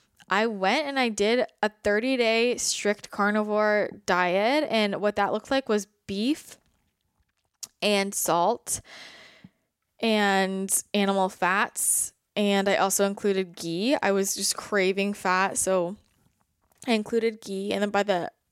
i went and i did a 30 day strict carnivore diet and what that looked like was beef and salt and animal fats and i also included ghee i was just craving fat so i included ghee and then by the